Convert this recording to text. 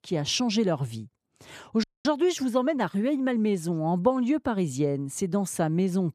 qui a changé leur vie. Aujourd'hui, je vous emmène à Rueil-Malmaison, en banlieue parisienne. C'est dans sa maison